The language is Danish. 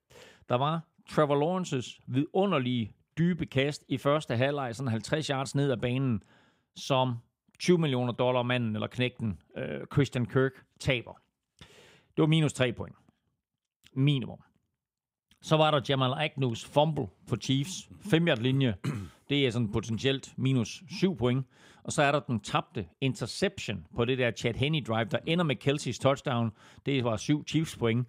Der var Trevor Lawrence's vidunderlige dybe kast i første halvleg, sådan 50 yards ned ad banen, som 20 millioner dollar manden, eller knægten uh, Christian Kirk, taber. Det var minus 3 point. Minimum. Så var der Jamal Agnus' fumble for Chiefs. Femhjert-linje, det er sådan potentielt minus syv point. Og så er der den tabte interception på det der Chad Hennie drive, der ender med Kelseys touchdown. Det var syv Chiefs-point,